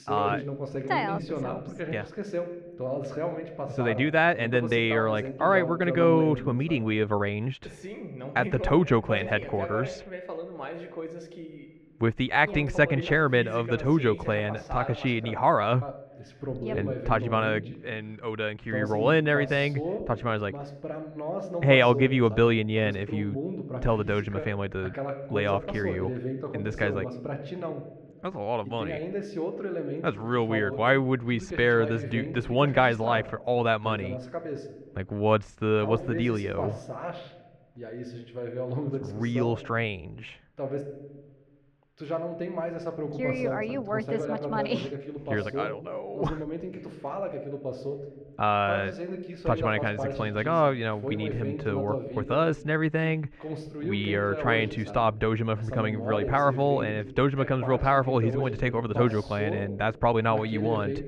and dialysis helps yeah so they do that and then they are like all right we're gonna go to a meeting we have arranged at the tojo clan headquarters with the acting yep. second chairman of the tojo clan takashi nihara Yep. And Tachibana and Oda and Kiryu roll in and everything. Tachibana's like, "Hey, I'll give you a billion yen if you tell the Dojima family to lay off Kiryu. And this guy's like, "That's a lot of money. That's real weird. Why would we spare this dude, this one guy's life for all that money? Like, what's the what's the dealio? It's real strange. Kiryu, are you worth this much money?" Here's like, I don't know. uh Tachimani kind of just explains, like, oh, you know, we need him to work with us and everything. We are trying to stop Dojima from becoming really powerful, and if Dojima comes real powerful, he's going to take over the Tojo clan, and that's probably not what you want.